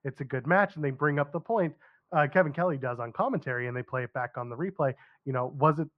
it's a good match and they bring up the point uh, kevin kelly does on commentary and they play it back on the replay you know was it